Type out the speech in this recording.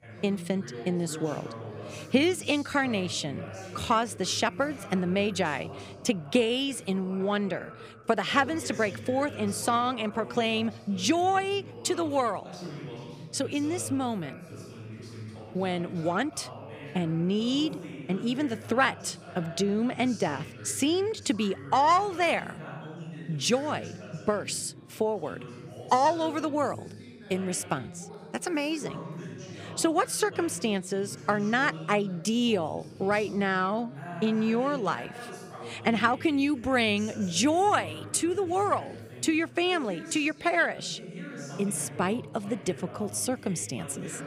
infant in this world. His incarnation. Caused the shepherds and the magi to gaze in wonder for the heavens to break forth in song and proclaim joy to the world. So, in this moment, when want and need and even the threat of doom and death seemed to be all there, joy bursts forward all over the world in response. That's amazing so what circumstances are not ideal right now in your life and how can you bring joy to the world to your family to your parish in spite of the difficult circumstances